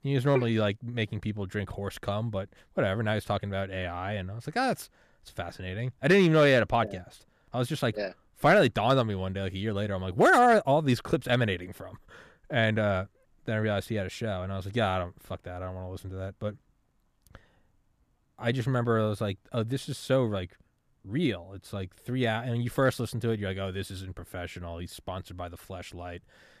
He was normally like making people drink horse cum, but whatever. Now he's talking about AI. And I was like, Oh, that's, that's fascinating. I didn't even know he had a podcast. I was just like, yeah. finally dawned on me one day, like a year later. I'm like, where are all these clips emanating from? And uh, then I realized he had a show, and I was like, yeah, I don't fuck that. I don't want to listen to that. But I just remember I was like, oh, this is so like real. It's like three hours, and when you first listen to it, you're like, oh, this isn't professional. He's sponsored by the Fleshlight.